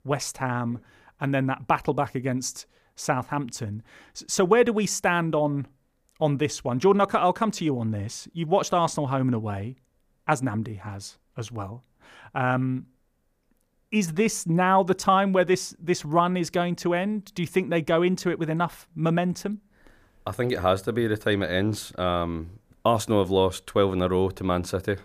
West Ham, and then that battle back against. Southampton. So, where do we stand on on this one, Jordan? I'll, I'll come to you on this. You've watched Arsenal home and away, as Namdi has as well. Um, is this now the time where this this run is going to end? Do you think they go into it with enough momentum? I think it has to be the time it ends. Um, Arsenal have lost twelve in a row to Man City,